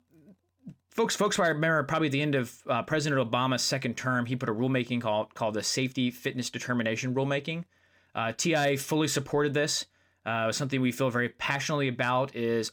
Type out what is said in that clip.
folks. Folks, who I remember probably at the end of uh, President Obama's second term, he put a rulemaking called called the safety fitness determination rulemaking. Uh, TIA fully supported this. Uh, something we feel very passionately about is